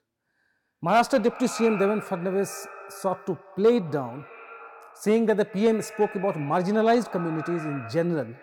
Maharashtra Deputy CM Devan Farnavis sought to play it down, saying that the PM spoke about marginalized communities in general